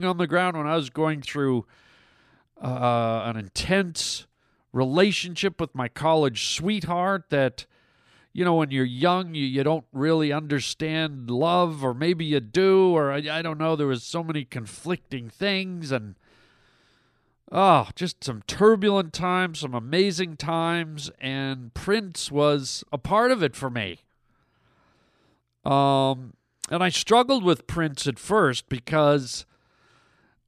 on the ground, when I was going through uh, an intense relationship with my college sweetheart. That you know, when you're young, you you don't really understand love, or maybe you do, or I, I don't know. There was so many conflicting things, and oh just some turbulent times some amazing times and prince was a part of it for me um and i struggled with prince at first because